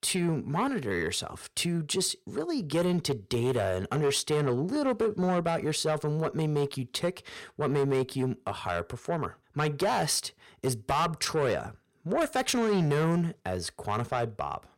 to monitor yourself, to just really get into data and understand a little bit more about yourself and what may make you tick, what may make you a higher performer. My guest is Bob Troya, more affectionately known as Quantified Bob.